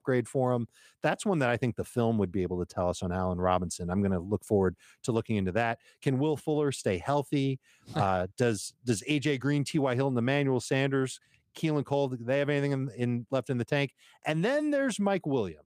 for him That's one that I think the film would be able to tell us on Allen Robinson. I'm going to look forward to looking into that. Can Will Fuller stay healthy? Uh does does AJ Green, TY Hill and Emmanuel Sanders Keelan Cole do they have anything in, in left in the tank and then there's Mike